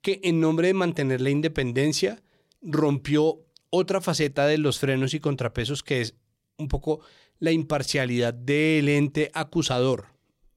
que en nombre de mantener la independencia, rompió otra faceta de los frenos y contrapesos que es un poco la imparcialidad del ente acusador